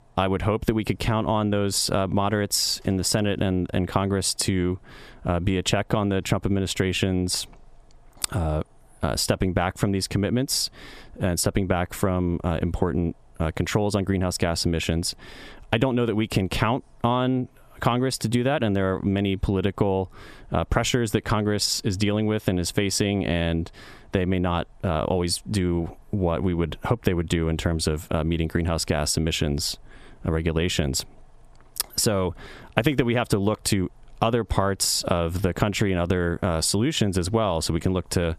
I would hope that we could count on those uh, moderates in the Senate and, and Congress to uh, be a check on the Trump administration's uh, uh, stepping back from these commitments and stepping back from uh, important uh, controls on greenhouse gas emissions. I don't know that we can count on Congress to do that, and there are many political uh, pressures that Congress is dealing with and is facing, and they may not uh, always do what we would hope they would do in terms of uh, meeting greenhouse gas emissions. Regulations. So, I think that we have to look to other parts of the country and other uh, solutions as well. So, we can look to